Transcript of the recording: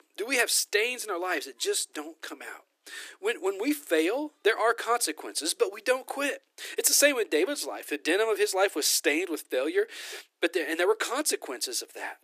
do we have stains in our lives that just don't come out when, when we fail there are consequences but we don't quit it's the same with David's life. The denim of his life was stained with failure, but there, and there were consequences of